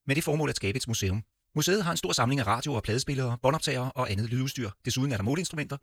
med det formål at skabe et museum. Museet har en stor samling af radio- og pladespillere, båndoptagere og andet lydudstyr. Desuden er der modeinstrumenter